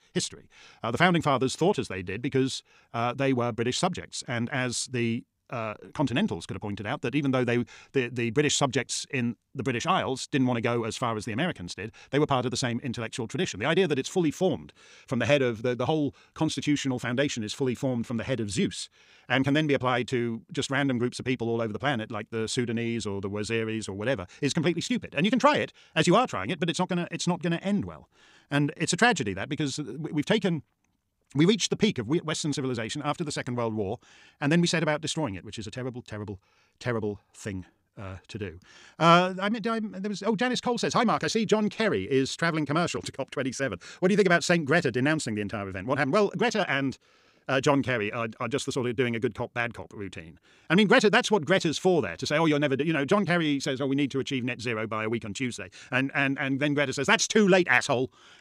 history. Uh, the founding fathers thought as they did because uh, they were British subjects, and as the uh, Continentals could have pointed out, that even though they, the the British subjects in the British Isles, didn't want to go as far as the Americans did, they were part of the same intellectual tradition. The idea that it's fully formed from the head of the the whole. Constitutional foundation is fully formed from the head of Zeus, and can then be applied to just random groups of people all over the planet, like the Sudanese or the Waziris or whatever. is completely stupid, and you can try it, as you are trying it, but it's not gonna it's not gonna end well, and it's a tragedy that because we've taken, we reached the peak of Western civilization after the Second World War and then we set about destroying it, which is a terrible, terrible, terrible thing uh, to do. Uh, I, admit, I there was, oh, janice cole says, hi, mark, i see john kerry is travelling commercial to cop27. what do you think about saint greta denouncing the entire event? what happened? well, greta and uh, john kerry are, are just the sort of doing a good cop-bad cop routine. I mean, Greta, that's what Greta's for there, to say, oh, you're never, you know, John Kerry says, oh, we need to achieve net zero by a week on Tuesday. And, and, and then Greta says, that's too late, asshole.